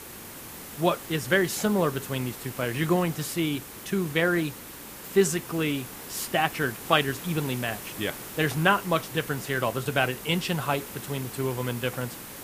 What is very similar between these two fighters, you're going to see two very physically statured fighters evenly matched. Yeah. There's not much difference here at all. There's about an inch in height between the two of them in difference,